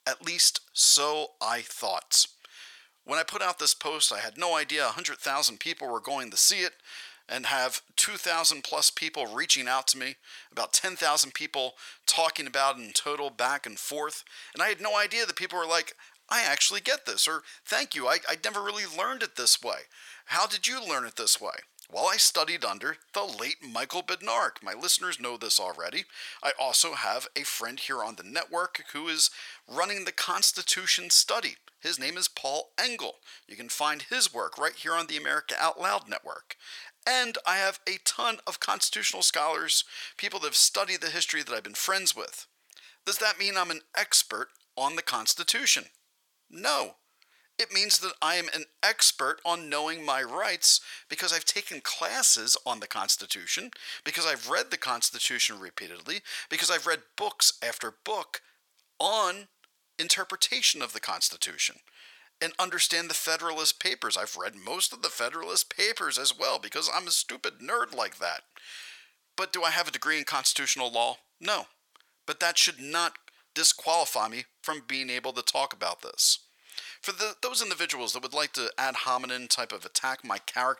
At least so I thought. When I put out this post, I had no idea 100,000 people were going to see it and have 2,000 plus people reaching out to me, about 10,000 people talking about it in total back and forth. And I had no idea that people were like, I actually get this, or thank you, I, I never really learned it this way. How did you learn it this way? While well, I studied under the late Michael Bidnark, my listeners know this already. I also have a friend here on the network who is running the Constitution study. His name is Paul Engel. You can find his work right here on the America Out Loud network. And I have a ton of constitutional scholars, people that have studied the history that I've been friends with. Does that mean I'm an expert on the Constitution? No. It means that I am an expert on knowing my rights because I've taken classes on the constitution, because I've read the constitution repeatedly, because I've read books after book on interpretation of the constitution and understand the Federalist Papers. I've read most of the Federalist Papers as well because I'm a stupid nerd like that. But do I have a degree in constitutional law? No. But that should not disqualify me from being able to talk about this. For the, those individuals that would like to ad hominem type of attack my